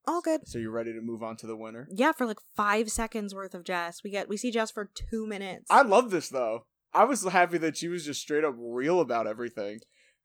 All good. So you're ready to move on to the winner? Yeah, for like five seconds worth of Jess, we get we see Jess for two minutes. I love this though. I was happy that she was just straight up real about everything,